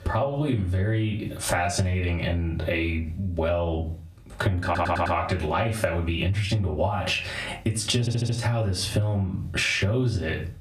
probably very fascinating and a well concocted life that would be interesting to watch it's just how this film shows it